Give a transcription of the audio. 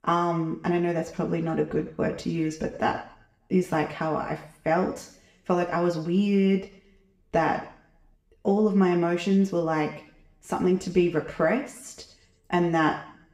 um, and I know that's probably not a good word to use, but that is like how I felt. Felt like I was weird. That all of my emotions were like something to be repressed, and that